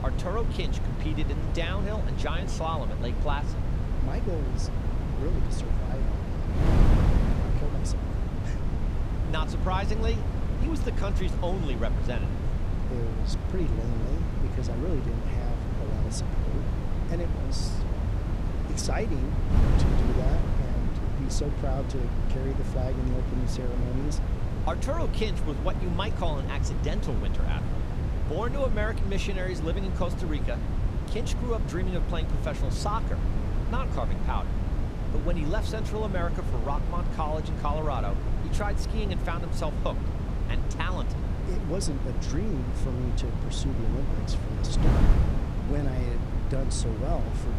Arturo Kinch competed in the downhill and giant slalom at Lake Placid. My goal was really to survive in the downhill and not kill myself. not surprisingly, he was the country's only representative. It was pretty lonely because I really didn't have a lot of support, and it was Exciting to do that and to be so proud to carry the flag in the opening ceremonies. Arturo Kinch was what you might call an accidental winter athlete. Born to American missionaries living in Costa Rica, Kinch grew up dreaming of playing professional soccer, not carving powder. But when he left Central America for Rockmont College in Colorado, he tried skiing and found himself hooked and talented. It wasn't a dream for me to pursue the Olympics from the start when I had done so well for